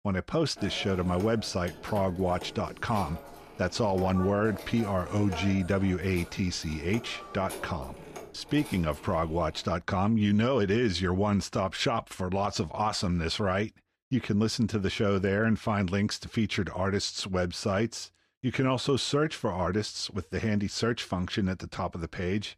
when I post this show to my website, progwatch.com. That's all one word, P-R-O-G-W-A-T-C-H dot Speaking of progwatch.com, you know it is your one stop shop for lots of awesomeness, right? You can listen to the show there and find links to featured artists' websites. You can also search for artists with the handy search function at the top of the page.